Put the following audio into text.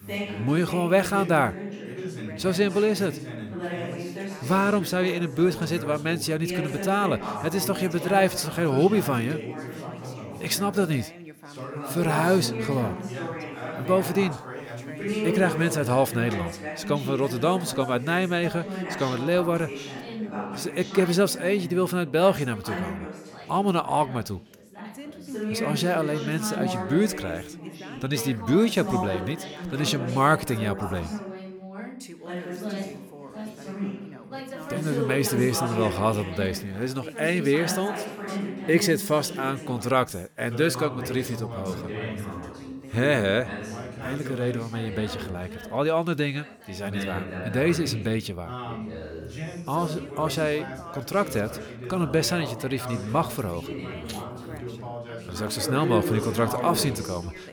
moet je gewoon weggaan daar. Zo simpel is het. Waarom zou je in een buurt gaan zitten waar mensen jou niet kunnen betalen? Het is toch je bedrijf, het is toch geen hobby van je? Ik snap dat niet. Verhuis gewoon. En bovendien. Ik krijg mensen uit half Nederland. Ze komen van Rotterdam, ze komen uit Nijmegen, ze komen uit Leeuwarden. Dus ik heb er zelfs eentje die wil vanuit België naar me toe komen. Allemaal naar Alkmaar toe. Dus als jij alleen mensen uit je buurt krijgt, dan is die buurt jouw probleem niet. Dan is je marketing jouw probleem. Ik denk dat ik de meeste weerstanden wel gehad heb op deze manier. Er is nog één weerstand. Ik zit vast aan contracten en dus kan ik mijn tarief niet ophogen. Hè hè een reden waarmee je een beetje gelijk hebt. Al die andere dingen die zijn niet waar, maar deze is een beetje waar. Als, als jij contract hebt, kan het best zijn dat je tarief niet mag verhogen. Dan is ik ook zo snel mogelijk van die contracten afzien te komen,